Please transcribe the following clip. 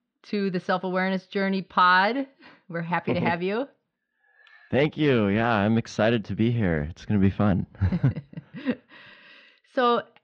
to the self-awareness journey pod we're happy to have you Thank you. Yeah, I'm excited to be here. It's going to be fun. so,